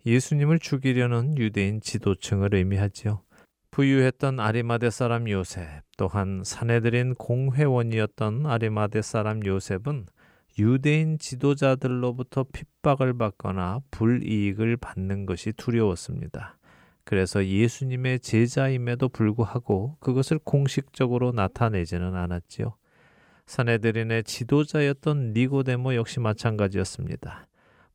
예수님을 죽이려는 유대인 지도층을 의미하지요. 부유했던 아리마데 사람 요셉 또한 사내들인 공회원이었던 아리마데 사람 요셉은. 유대인 지도자들로부터 핍박을 받거나 불이익을 받는 것이 두려웠습니다. 그래서 예수님의 제자임에도 불구하고 그것을 공식적으로 나타내지는 않았지요. 사내들인의 지도자였던 니고데모 역시 마찬가지였습니다.